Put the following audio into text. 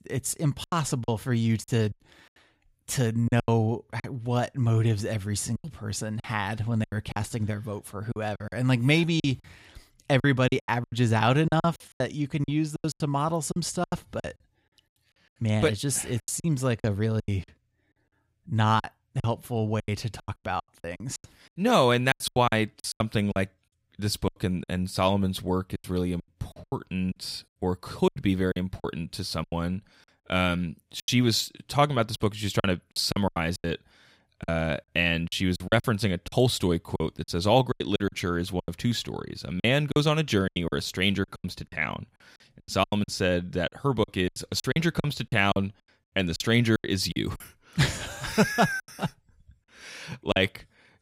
it's impossible for you to to know what motives every single person had when they were casting their vote for whoever and like maybe everybody averages out enough that you can use those to model some stuff but man it just it seems like a really not helpful way to talk about things no and that's why something like this book and, and Solomon's work is really important or could be very important to someone. Um, she was talking about this book. She's trying to summarize it. Uh, and she was referencing a Tolstoy quote that says, All great literature is one of two stories a man goes on a journey or a stranger comes to town. And Solomon said that her book is a stranger comes to town and the stranger is you. like